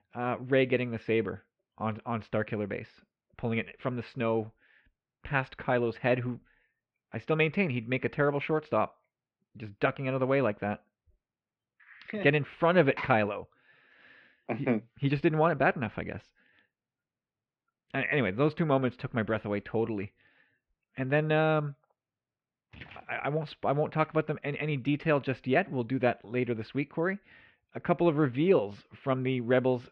uh, Ray getting the saber on on Starkiller Base, pulling it from the snow past Kylo's head. Who I still maintain he'd make a terrible shortstop. Just ducking out of the way like that. Okay. Get in front of it, Kylo. he just didn't want it bad enough, I guess. Anyway, those two moments took my breath away totally. And then um, I-, I won't sp- I won't talk about them in any detail just yet. We'll do that later this week, Corey. A couple of reveals from the Rebels